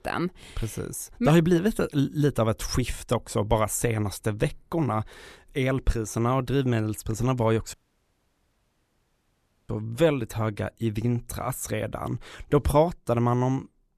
Precis. Det har ju blivit ett, lite av ett skift också bara senaste veckorna. Elpriserna och drivmedelspriserna var ju också väldigt höga i vintras redan. Då pratade man om